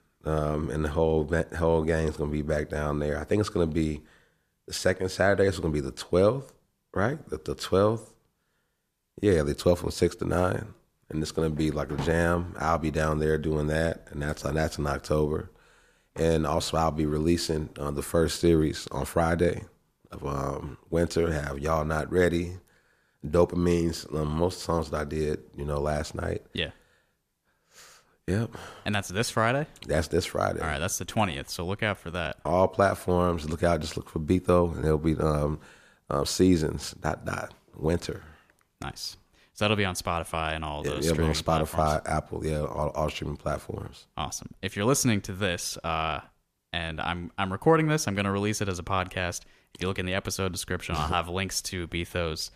um, and the whole whole gang's gonna be back down there. I think it's gonna be the second Saturday. So it's gonna be the twelfth, right? The twelfth. Yeah, the twelfth from six to nine, and it's gonna be like a jam. I'll be down there doing that, and that's and that's in October. And also, I'll be releasing uh, the first series on Friday of um, winter. Have y'all not ready? Dopamines. Um, most songs that I did, you know, last night. Yeah. Yep. And that's this Friday. That's this Friday. All right. That's the twentieth. So look out for that. All platforms. Look out. Just look for Beto and it will be um, uh, seasons. Dot dot. Winter. Nice. So that'll be on Spotify and all yeah, those yeah, streaming platforms. Yeah, on Spotify, platforms. Apple, yeah, all, all streaming platforms. Awesome. If you're listening to this, uh, and I'm I'm recording this, I'm going to release it as a podcast. If you look in the episode description, I'll have links to Betho's